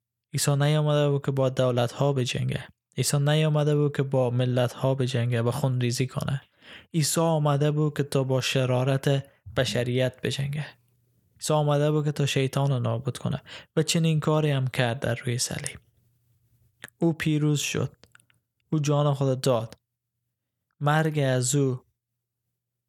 ایسا نیامده بود که با دولت ها بجنگه ایسا نیامده بود که با ملت ها بجنگه و خون ریزی کنه ایسا آمده بود که تا با شرارت بشریت بجنگه ایسا آمده بود که تا شیطان نابود کنه و چنین کاری هم کرد در روی صلیب او پیروز شد او جان خود داد مرگ از او